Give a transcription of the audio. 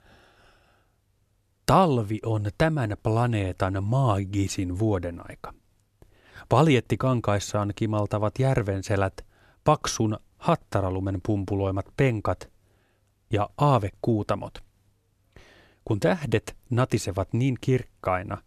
Talvi on tämän planeetan maagisin vuoden aika. kankaissaan kimaltavat järvenselät, paksun hattaralumen pumpuloimat penkat ja aavekuutamot. Kun tähdet natisevat niin kirkkaina,